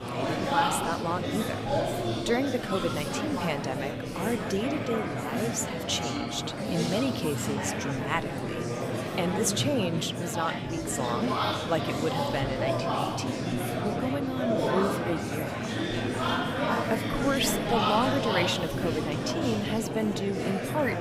they didn't last that long either during the COVID 19 pandemic, our day to day lives have changed, in many cases dramatically. And this change was not weeks long, like it would have been in 1918. We're going on over a year now. Yeah. Of course, the longer duration of COVID 19 has been due in part